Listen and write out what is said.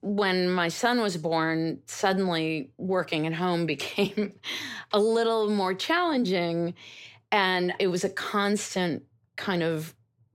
when my son was born suddenly working at home became a little more challenging and it was a constant kind of